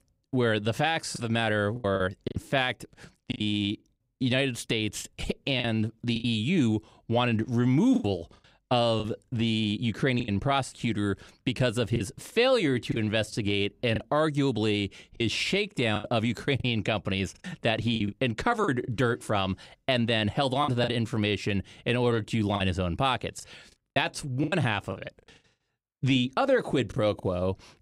where the facts of the matter were, in fact, the United States and the EU wanted removal of the Ukrainian prosecutor because of his failure to investigate and arguably his shakedown of Ukrainian companies that he uncovered dirt from and then held on to that information in order to line his own pockets. That's one half of it. The other quid pro quo